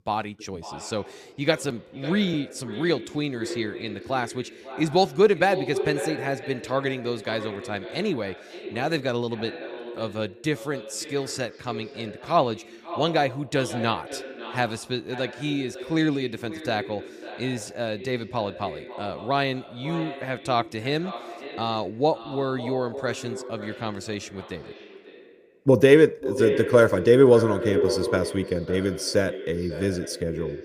body choices. So you got some re some real tweeners here in the class, which is both good and bad because Penn State has been targeting those guys over time anyway. Now they've got a little bit. Of a different skill set coming into college, one guy who does not have a spe- like he is clearly a defensive tackle is uh, David Uh Ryan, you have talked to him. Uh, what were your impressions of your conversation with David? Well, David to, to clarify, David wasn't on campus this past weekend. David set a visit schedule,